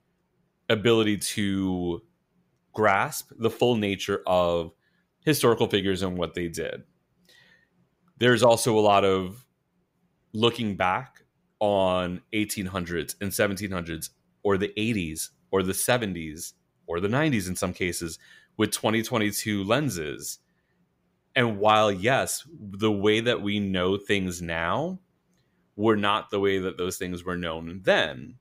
ability to grasp the full nature of historical figures and what they did. There's also a lot of looking back on 1800s and 1700s or the 80s or the 70s or the 90s in some cases with 2022 lenses and while yes the way that we know things now were not the way that those things were known then